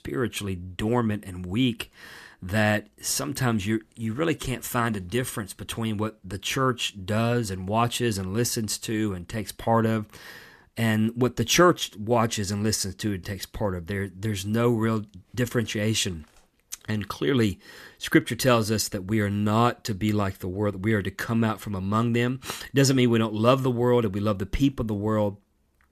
dormant and weak. That sometimes you you really can't find a difference between what the church does and watches and listens to and takes part of, and what the church watches and listens to and takes part of. There there's no real differentiation. And clearly, scripture tells us that we are not to be like the world. We are to come out from among them. it Doesn't mean we don't love the world and we love the people of the world.